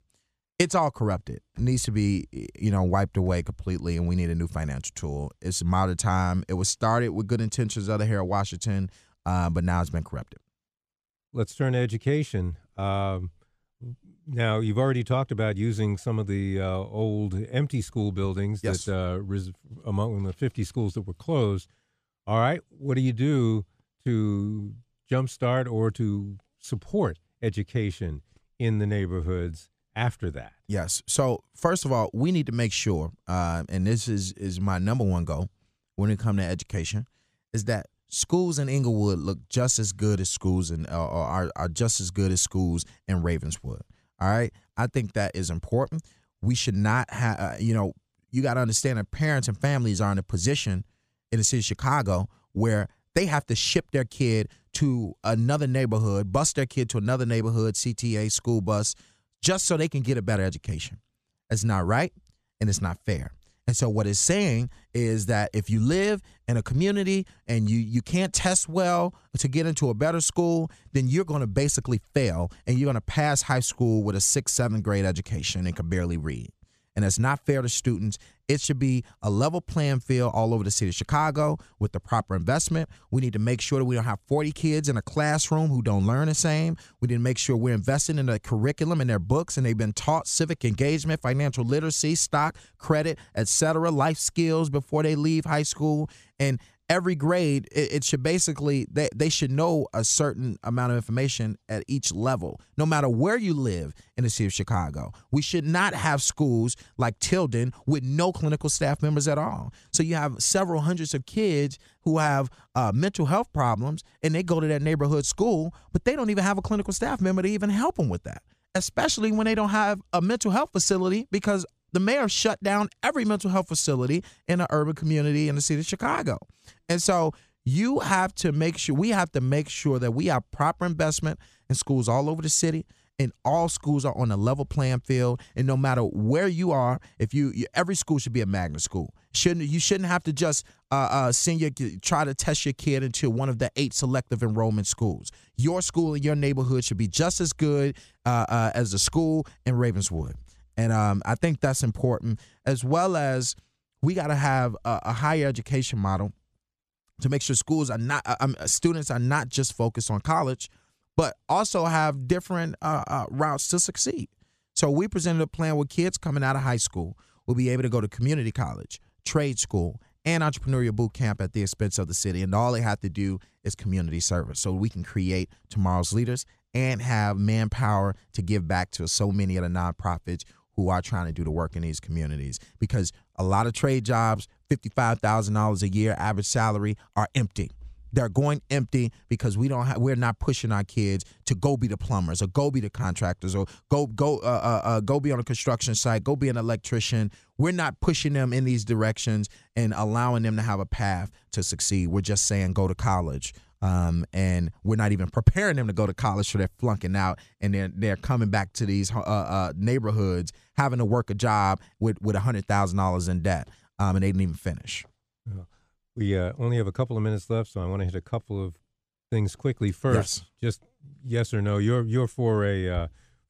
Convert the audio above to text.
It's all corrupted. It needs to be, you know, wiped away completely, and we need a new financial tool. It's a matter of time. It was started with good intentions out of here at Washington, uh, but now it's been corrupted. Let's turn to education. Um, now, you've already talked about using some of the uh, old empty school buildings yes. that, uh, among the 50 schools that were closed. All right, what do you do to... Jumpstart, or to support education in the neighborhoods. After that, yes. So first of all, we need to make sure, uh, and this is is my number one goal when it comes to education, is that schools in Englewood look just as good as schools and uh, are are just as good as schools in Ravenswood. All right, I think that is important. We should not have, uh, you know, you got to understand that parents and families are in a position in the city of Chicago where they have to ship their kid to another neighborhood, bust their kid to another neighborhood, CTA, school bus, just so they can get a better education. That's not right and it's not fair. And so what it's saying is that if you live in a community and you you can't test well to get into a better school, then you're gonna basically fail and you're gonna pass high school with a sixth, seventh grade education and can barely read and it's not fair to students it should be a level playing field all over the city of chicago with the proper investment we need to make sure that we don't have 40 kids in a classroom who don't learn the same we need to make sure we're investing in the curriculum and their books and they've been taught civic engagement financial literacy stock credit etc life skills before they leave high school and Every grade, it should basically, they should know a certain amount of information at each level, no matter where you live in the city of Chicago. We should not have schools like Tilden with no clinical staff members at all. So you have several hundreds of kids who have uh, mental health problems and they go to that neighborhood school, but they don't even have a clinical staff member to even help them with that, especially when they don't have a mental health facility because. The mayor shut down every mental health facility in the urban community in the city of Chicago, and so you have to make sure we have to make sure that we have proper investment in schools all over the city, and all schools are on a level playing field. And no matter where you are, if you every school should be a magnet school, shouldn't you? Shouldn't have to just uh, uh, send your try to test your kid into one of the eight selective enrollment schools? Your school in your neighborhood should be just as good uh, uh, as the school in Ravenswood. And um, I think that's important, as well as we gotta have a a higher education model to make sure schools are not, uh, students are not just focused on college, but also have different uh, uh, routes to succeed. So we presented a plan where kids coming out of high school will be able to go to community college, trade school, and entrepreneurial boot camp at the expense of the city. And all they have to do is community service so we can create tomorrow's leaders and have manpower to give back to so many of the nonprofits. Who are trying to do the work in these communities? Because a lot of trade jobs, fifty-five thousand dollars a year average salary, are empty. They're going empty because we don't. Have, we're not pushing our kids to go be the plumbers or go be the contractors or go go uh, uh, uh, go be on a construction site, go be an electrician. We're not pushing them in these directions and allowing them to have a path to succeed. We're just saying go to college um and we're not even preparing them to go to college so they're flunking out and then they're, they're coming back to these uh, uh, neighborhoods having to work a job with with $100,000 in debt um and they didn't even finish. Oh. We uh only have a couple of minutes left so I want to hit a couple of things quickly first. Yes. Just yes or no, you're you're for a uh